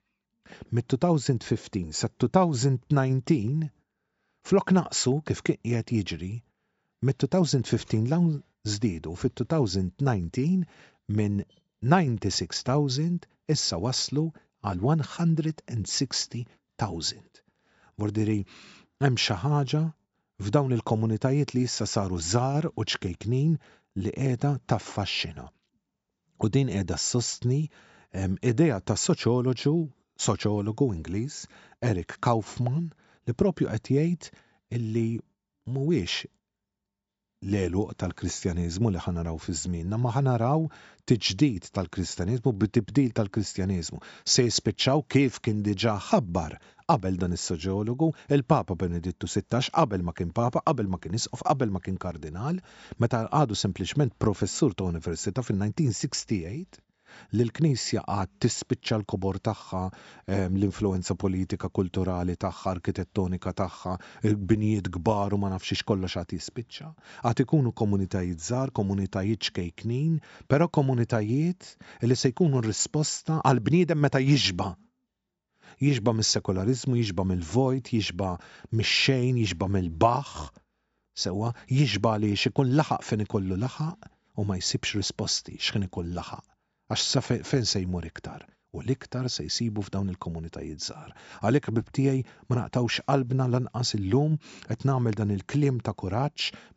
mit-2015 sa' 2019 flok naqsu kif kien jiġri mit-2015 l- żdiedu fit-2019 minn 96,000 issa waslu għal 160,000. Vordiri, hemm xi f'dawn il-komunitajiet li s saru zar u li edha ta' fasċina. U din edha s-sostni um, ideja ta' soċologu, soċologu inglis, Eric Kaufman, li propju għetjiet illi muwiex l-elu tal-kristjanizmu li ħanaraw tal fi zmin, ma ħanaraw tiġdid tal-kristjanizmu, tibdil tal-kristjanizmu. Se jispeċaw kif kien diġa ħabbar qabel dan is soġeologu il-Papa Benedittu XVI, qabel ma kien Papa, qabel ma kien isqof, qabel ma kien kardinal, meta għadu sempliċment professur ta' universita' fil-1968 li l-Knisja għad tispiċċa l-kobor tagħha l-influenza politika, kulturali tagħha, arkitettonika tagħha, l-binijiet kbar u ma nafx kolla kollox t tispiċċa. Għad ikunu komunitajiet żgħar, komunitajiet xkejknin, però komunitajiet li se jkunu risposta għall-bniedem meta jiġba' jiġba mis-sekolarizmu, jiġba mill-vojt, jiġba mix-xejn, jiġba mill-baħ. sewa jiġba li xi kun laħaq fejn ikollu laħaq u ma jsibx risposti x'kien ikun laħaq. Għax sa fejn se jmur iktar. U l-iktar se jsibu f'dawn il-komunitajiet żgħar. Għalhekk bib ma naqtawx qalbna lanqas illum qed nagħmel dan il-klim ta' kuraġġ